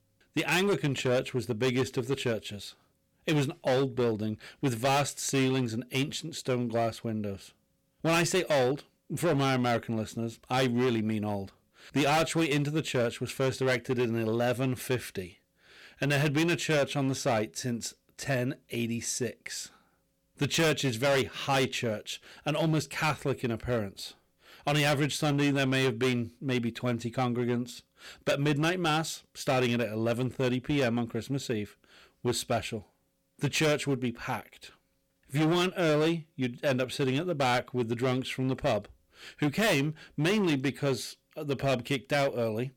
The Anglican church was the biggest of the churches. It was an old building with vast ceilings and ancient stone glass windows. When I say old, for my American listeners, I really mean old. The archway into the church was first erected in 1150. And there had been a church on the site since 1086. The church is very high church and almost Catholic in appearance. On the average Sunday, there may have been maybe 20 congregants, but midnight Mass, starting at 11:30 pm. on Christmas Eve, was special. The church would be packed. If you weren't early, you'd end up sitting at the back with the drunks from the pub, who came, mainly because the pub kicked out early,